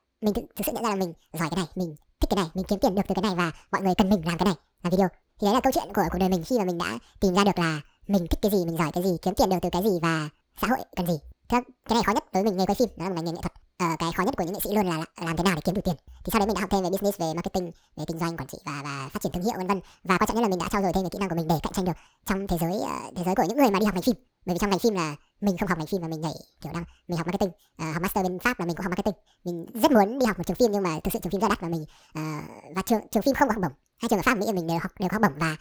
mình thực sự nhận ra là mình giỏi cái này mình thích cái này mình kiếm tiền được từ cái này và mọi người cần mình làm cái này làm video thì đấy là câu chuyện của cuộc đời mình khi mà mình đã tìm ra được là mình thích cái gì mình giỏi cái gì kiếm tiền được từ cái gì và xã hội cần gì thưa các, cái này khó nhất đối với mình nghề quay phim nó là một ngành nghề nghệ thuật ở ờ, cái khó nhất của những nghệ sĩ luôn là, là làm thế nào để kiếm đủ tiền thì sau đấy mình đã học thêm về business về marketing về kinh doanh quản trị và và phát triển thương hiệu vân vân và quan trọng nhất là mình đã trao dồi thêm cái kỹ năng của mình để cạnh tranh được trong thế giới uh, thế giới của những người mà đi học ngành phim bởi vì trong ngành phim là mình không học ngành phim Và mình nhảy kiểu đang mình học marketing uh, học master bên pháp là mình cũng học marketing mình rất muốn đi học một trường phim nhưng mà thực sự trường phim rất là đắt và mình uh, và trường trường phim không có học bổng hai trường ở Pháp và Mỹ mình đều học đều có học bổng và